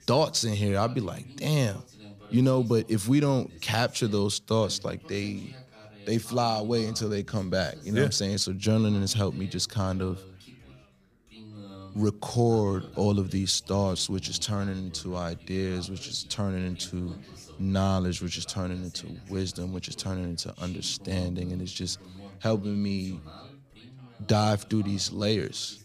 thoughts in here. I'll be like, damn you know but if we don't capture those thoughts like they they fly away until they come back you know yeah. what i'm saying so journaling has helped me just kind of record all of these thoughts which is turning into ideas which is turning into knowledge which is turning into wisdom which is turning into understanding and it's just helping me dive through these layers